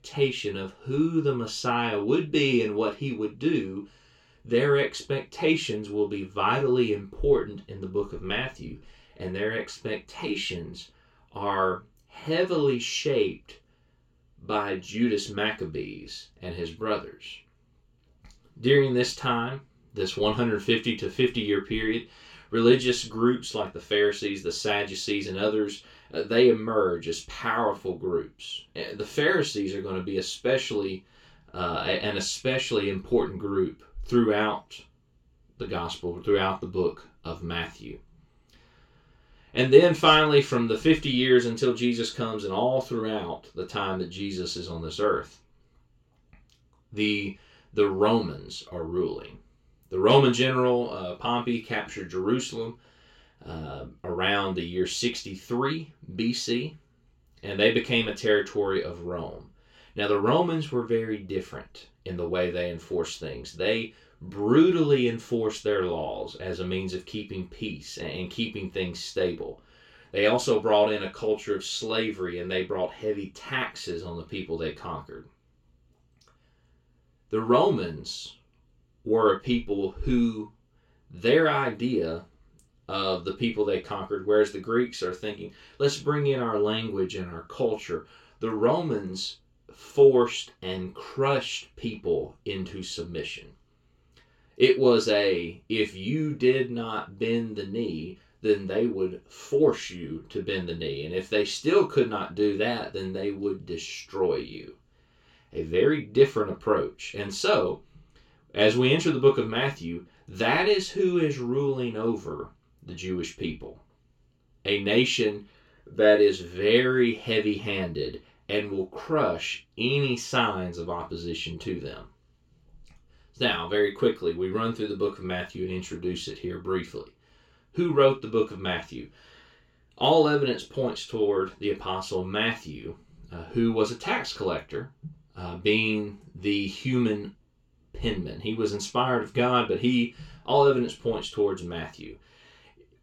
of who the Messiah would be and what he would do, their expectations will be vitally important in the book of Matthew, and their expectations are heavily shaped by Judas Maccabees and his brothers. During this time, this 150 to 50 year period, religious groups like the Pharisees, the Sadducees, and others, they emerge as powerful groups. The Pharisees are going to be especially uh, an especially important group throughout the Gospel, throughout the book of Matthew. And then finally, from the 50 years until Jesus comes, and all throughout the time that Jesus is on this earth, the the Romans are ruling. The Roman general uh, Pompey captured Jerusalem uh, around the year 63 BC and they became a territory of Rome. Now, the Romans were very different in the way they enforced things. They brutally enforced their laws as a means of keeping peace and keeping things stable. They also brought in a culture of slavery and they brought heavy taxes on the people they conquered. The Romans were a people who their idea of the people they conquered, whereas the Greeks are thinking, let's bring in our language and our culture. The Romans forced and crushed people into submission. It was a, if you did not bend the knee, then they would force you to bend the knee. And if they still could not do that, then they would destroy you. A very different approach. And so, as we enter the book of matthew that is who is ruling over the jewish people a nation that is very heavy handed and will crush any signs of opposition to them. now very quickly we run through the book of matthew and introduce it here briefly who wrote the book of matthew all evidence points toward the apostle matthew uh, who was a tax collector uh, being the human. Penman. He was inspired of God, but he all evidence points towards Matthew.